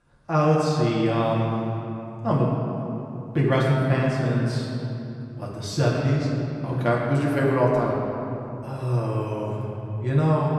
Uh, let's see. Um, I'm a big wrestling fan since, what, the 70s. Okay. Who's your favorite all time? Oh, you know,